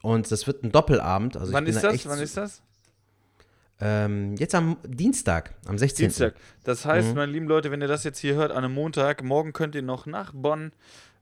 und das wird ein Doppelabend. Also Wann, ich bin ist da das? Echt, Wann ist das? Ähm, jetzt am Dienstag, am 16. Dienstag. Das heißt, mhm. meine lieben Leute, wenn ihr das jetzt hier hört, an einem Montag, morgen könnt ihr noch nach Bonn äh,